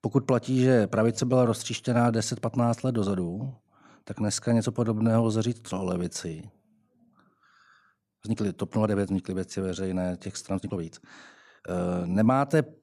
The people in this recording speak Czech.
Pokud platí, že pravice byla roztříštěná 10-15 let dozadu, tak dneska něco podobného lze říct o levici. Vznikly TOP 09, vznikly věci veřejné, těch stran vzniklo víc. Nemáte